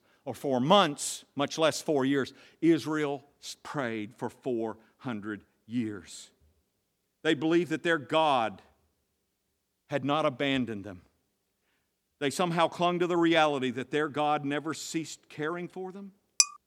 or four months, much less four years. Israel prayed for 400 years. They believed that their God had not abandoned them. They somehow clung to the reality that their God never ceased caring for them,